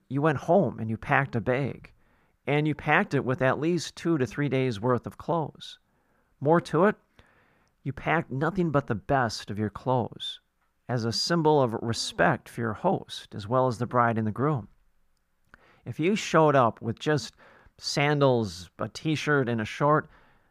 you went home and you packed a bag, and you packed it with at least two to three days' worth of clothes. More to it, you packed nothing but the best of your clothes as a symbol of respect for your host as well as the bride and the groom. If you showed up with just sandals, a T-shirt and a short,